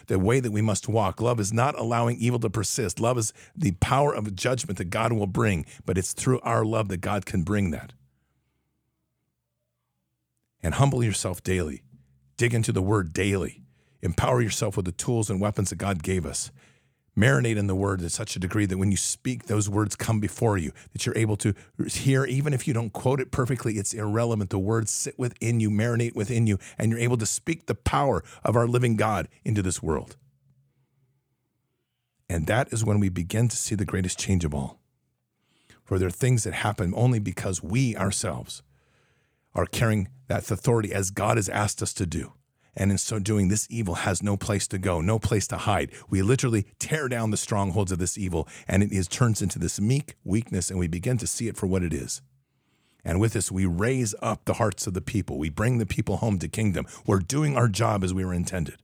the way that we must walk. Love is not allowing evil to persist. Love is the power of judgment that God will bring. But it's through our love that God can bring that. And humble yourself daily. Dig into the word daily. Empower yourself with the tools and weapons that God gave us. Marinate in the word to such a degree that when you speak, those words come before you, that you're able to hear, even if you don't quote it perfectly, it's irrelevant. The words sit within you, marinate within you, and you're able to speak the power of our living God into this world. And that is when we begin to see the greatest change of all. For there are things that happen only because we ourselves are carrying that authority as God has asked us to do and in so doing this evil has no place to go, no place to hide. we literally tear down the strongholds of this evil and it is, turns into this meek weakness and we begin to see it for what it is. and with this we raise up the hearts of the people. we bring the people home to kingdom. we're doing our job as we were intended.